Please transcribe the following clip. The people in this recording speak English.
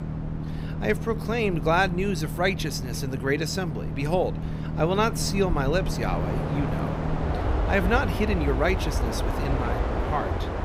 I have proclaimed glad news of righteousness in the great assembly. Behold, I will not seal my lips, Yahweh, you know. I have not hidden your righteousness within my heart.